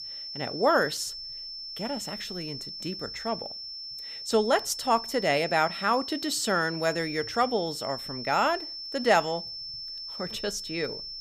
and at worst, get us actually into deeper trouble. So, let's talk today about how to discern whether your troubles are from God, the devil, or just you.